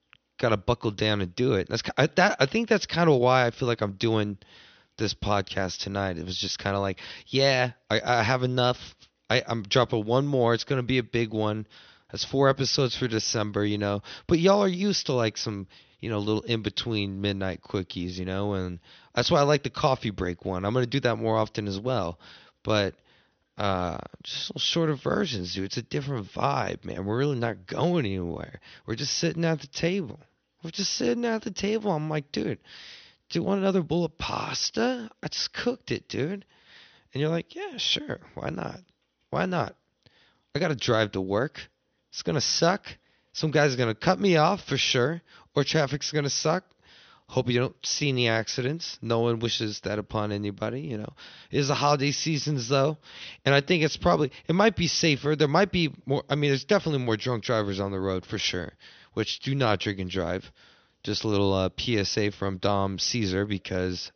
gotta buckle down and do it. That's that, I think that's kind of why I feel like I'm doing this podcast tonight. It was just kind of like, yeah, I, I have enough. I, I'm dropping one more. It's going to be a big one. That's four episodes for December, you know. But y'all are used to like some, you know, little in between midnight cookies, you know. And that's why I like the coffee break one. I'm going to do that more often as well. But uh, just little shorter versions, dude. It's a different vibe, man. We're really not going anywhere. We're just sitting at the table. We're just sitting at the table. I'm like, dude, do you want another bowl of pasta? I just cooked it, dude. And you're like, yeah, sure. Why not? Why not? I got to drive to work. It's going to suck. Some guy's going to cut me off for sure. Or traffic's going to suck. Hope you don't see any accidents. No one wishes that upon anybody, you know. It is the holiday seasons, though. And I think it's probably, it might be safer. There might be more, I mean, there's definitely more drunk drivers on the road for sure. Which do not drink and drive. Just a little uh, PSA from Dom Caesar because